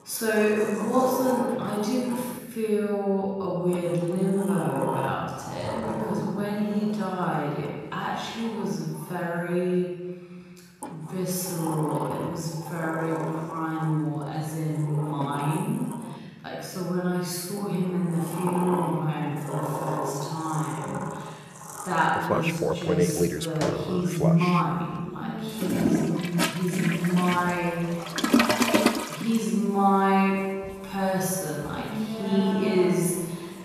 So it wasn't, I didn't feel a weird limbo about it mm. because when he died, it actually was very visceral it was very primal as in mine, like so when I saw him in the funeral home for the first time, that was just the he's mine like mm. he's he's my he's my person like yeah. he is